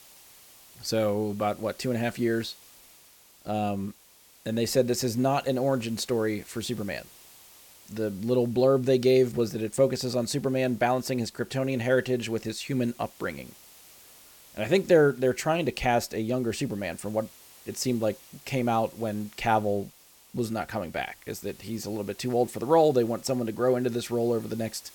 so about what two and a half years um, and they said this is not an origin story for superman the little blurb they gave was that it focuses on Superman balancing his Kryptonian heritage with his human upbringing, and I think they're they're trying to cast a younger Superman. From what it seemed like came out when Cavill was not coming back, is that he's a little bit too old for the role. They want someone to grow into this role over the next,